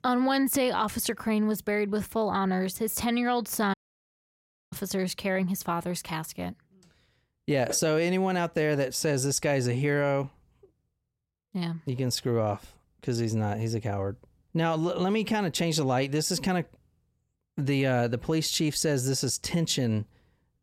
on wednesday officer crane was buried with full honors his ten year old son officers carrying his father's casket. yeah so anyone out there that says this guy's a hero yeah you can screw off because he's not he's a coward now l- let me kind of change the light this is kind of the uh the police chief says this is tension.